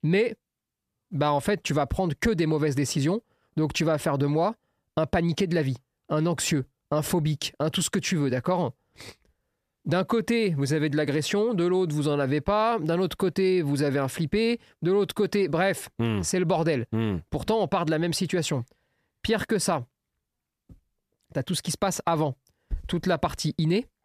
Mais bah en fait, tu vas prendre que des mauvaises décisions. Donc, tu vas faire de moi un paniqué de la vie, un anxieux un phobique, un tout ce que tu veux, d'accord D'un côté, vous avez de l'agression, de l'autre, vous en avez pas, d'un autre côté, vous avez un flippé, de l'autre côté, bref, mm. c'est le bordel. Mm. Pourtant, on part de la même situation. Pire que ça, tu as tout ce qui se passe avant, toute la partie innée